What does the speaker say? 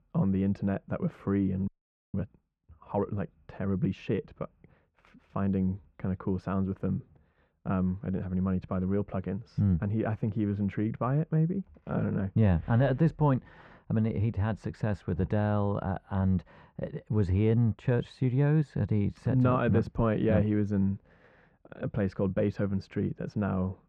on the internet that were free and were horror, like terribly shit, but f- finding kind of cool sounds with them. Um, I didn't have any money to buy the real plugins, mm. and he—I think he was intrigued by it. Maybe I don't know. Yeah, and at this point, I mean, he'd had success with Adele, uh, and it, was he in Church Studios? Had he set up? Not to, at not, this point. Yeah, yeah, he was in a place called Beethoven Street, that's now